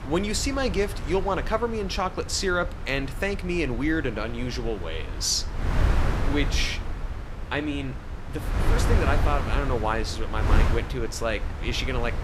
when you see my gift you'll want to cover me in chocolate syrup and thank me in weird and unusual ways which i mean the f- first thing that i thought of i don't know why this is what my mind went to it's like is she going to like